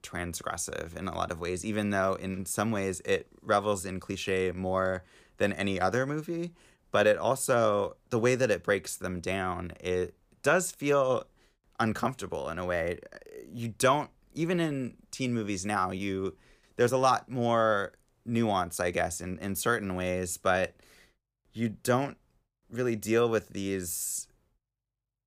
transgressive in a lot of ways, even though in some ways it revels in cliche more than any other movie. But it also, the way that it breaks them down, it does feel uncomfortable in a way you don't even in teen movies now you there's a lot more nuance i guess in in certain ways but you don't really deal with these